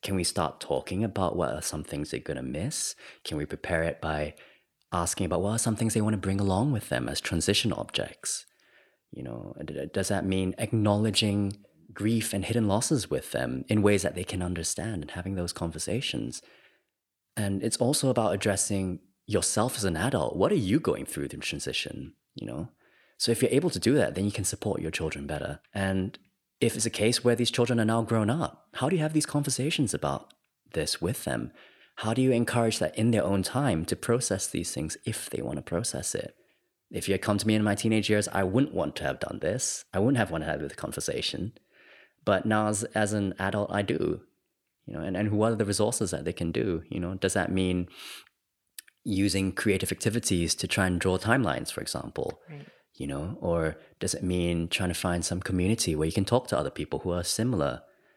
can we start talking about what are some things they're going to miss can we prepare it by asking about what are some things they want to bring along with them as transition objects you know does that mean acknowledging grief and hidden losses with them in ways that they can understand and having those conversations. And it's also about addressing yourself as an adult. What are you going through the transition, you know? So if you're able to do that, then you can support your children better. And if it's a case where these children are now grown up, how do you have these conversations about this with them? How do you encourage that in their own time to process these things if they want to process it? If you had come to me in my teenage years, I wouldn't want to have done this. I wouldn't have wanted to have the conversation. But now as, as an adult, I do, you know, and, and who are the resources that they can do? You know, does that mean using creative activities to try and draw timelines, for example? Right. You know, or does it mean trying to find some community where you can talk to other people who are similar?